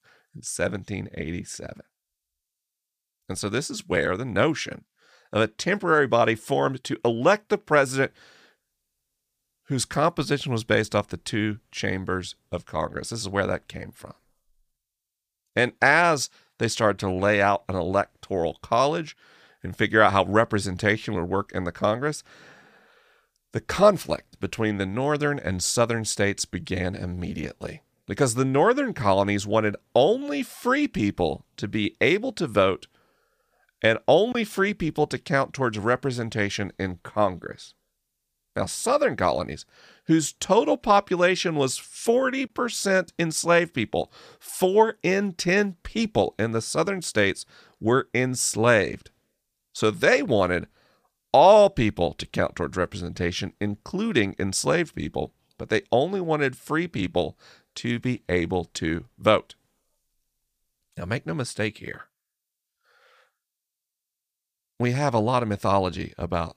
and so this is where the notion. Of a temporary body formed to elect the president whose composition was based off the two chambers of Congress. This is where that came from. And as they started to lay out an electoral college and figure out how representation would work in the Congress, the conflict between the northern and southern states began immediately because the northern colonies wanted only free people to be able to vote. And only free people to count towards representation in Congress. Now, southern colonies, whose total population was 40% enslaved people, four in 10 people in the southern states were enslaved. So they wanted all people to count towards representation, including enslaved people, but they only wanted free people to be able to vote. Now, make no mistake here. We have a lot of mythology about